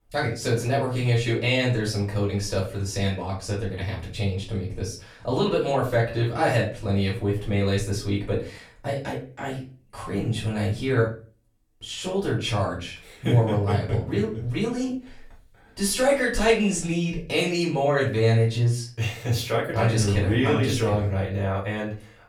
Okay, so it's a networking issue, and there's some coding stuff for the sandbox that they're going to have to change to make this a little bit more effective. I had plenty of whiffed melees this week, but I, I, I cringe when I hear Shoulder Charge more reliable. Real, really? Really? Do Striker Titans need any more advantages? Striker Titans I'm just kidding. are really I'm just strong kidding. right now. And